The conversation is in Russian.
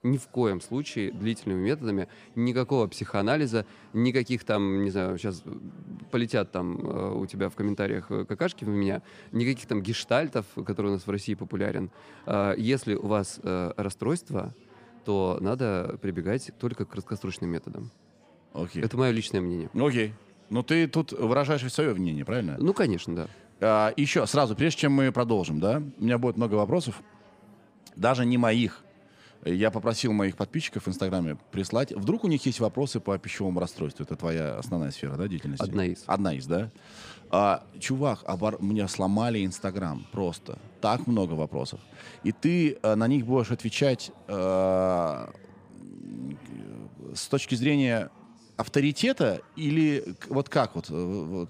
Ни в коем случае длительными методами, никакого психоанализа, никаких там, не знаю, сейчас полетят там у тебя в комментариях какашки у меня, никаких там гештальтов, которые у нас в России популярен. Если у вас расстройство, что надо прибегать только к краткосрочным методам. Okay. Это мое личное мнение. Окей. Okay. Ну, ты тут выражаешь свое мнение, правильно? Ну, конечно, да. А, еще сразу, прежде чем мы продолжим, да, у меня будет много вопросов, даже не моих. Я попросил моих подписчиков в Инстаграме прислать. Вдруг у них есть вопросы по пищевому расстройству. Это твоя основная сфера, да, деятельности? Одна из. Одна из, да? А, чувак, у обор... меня сломали Инстаграм просто. Так много вопросов. И ты а, на них будешь отвечать а... с точки зрения авторитета или вот как вот?